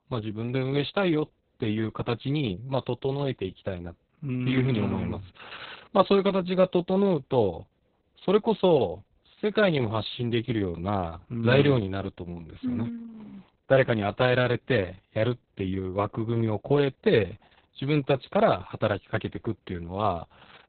まあ、自分で運営したいよっていう形に、まあ、整えていきたいなっていうふうに思います、うんまあ、そういう形が整うとそれこそ世界ににも発信でできるるよよううなな材料になると思うんですよね、うんうん、誰かに与えられてやるっていう枠組みを超えて自分たちから働きかけていくっていうのはや